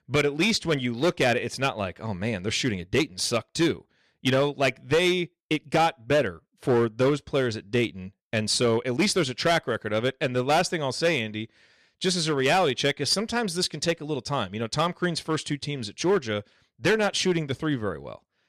But at least when you look at it, it's not like, oh man, they're shooting at Dayton suck too. You know, like they, it got better for those players at Dayton. And so at least there's a track record of it. And the last thing I'll say, Andy, just as a reality check, is sometimes this can take a little time. You know, Tom Crean's first two teams at Georgia. They're not shooting the three very well.